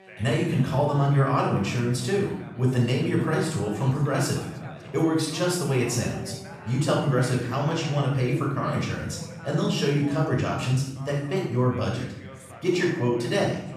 Now you can call them on your auto insurance too with the Name Your Price tool from Progressive. It works just the way it sounds. You tell Progressive how much you want to pay for car insurance, and they'll show you coverage options that fit your budget. Get your quote today